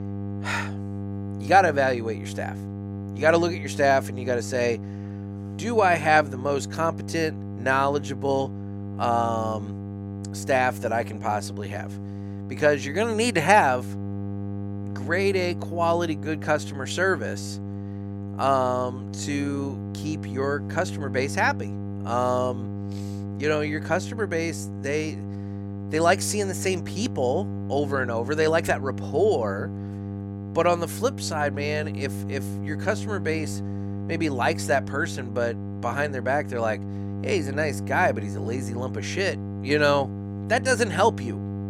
you got to evaluate your staff you gotta look at your staff and you gotta say do i have the most competent knowledgeable um, staff that i can possibly have because you're gonna need to have grade a quality good customer service um, to keep your customer base happy um, you know your customer base they they like seeing the same people over and over they like that rapport but on the flip side man if if your customer base maybe likes that person but behind their back they're like hey, he's a nice guy but he's a lazy lump of shit you know that doesn't help you